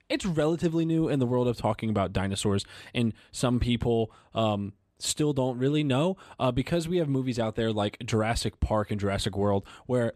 relatively new in the world of talking about dinosaurs. And some people um, still don't really know uh, because we have movies out there like Jurassic Park and Jurassic World, where